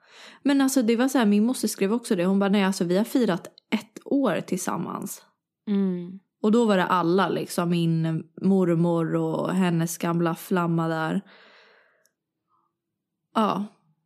Men alltså, det var så här, min moster skrev också det. Hon bara, nej, alltså, vi har firat ett år tillsammans. Mm. Och då var det alla, liksom, min mormor och hennes gamla flamma där. Ja.